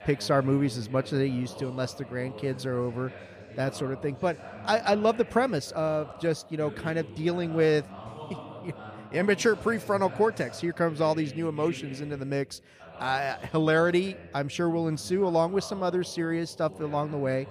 Pixar movies as much as I used to unless the grandkids are over that sort of thing. But I, I love the premise of just, you know, kind of dealing with immature prefrontal cortex. Here comes all these new emotions into the mix. Uh, hilarity, I'm sure will ensue along with some other serious stuff along the way.